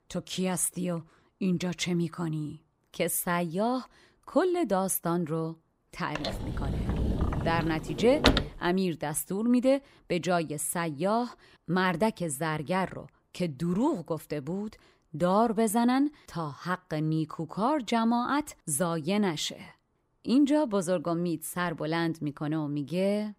تو کی هستی و اینجا چه میکنی؟ که سیاه کل داستان رو تعریف میکنه در نتیجه امیر دستور میده به جای سیاه مردک زرگر رو که دروغ گفته بود دار بزنن تا حق نیکوکار جماعت زای نشه اینجا بزرگ امید سر بلند میکنه و میگه